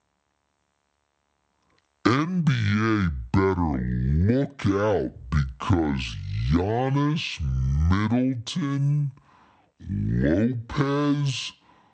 NBA better look out because Giannis Middleton, Lopez,